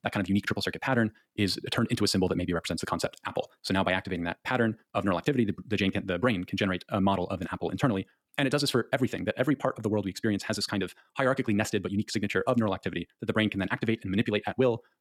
that kind of unique triple circuit pattern is turned into a symbol that maybe represents the concept apple so now by activating that pattern of neural activity, the the, Jane can, the brain can generate a model of an apple internally, and it does this for everything. That every part of the world we experience has this kind of hierarchically nested but unique signature of neural activity that the brain can then activate and manipulate at will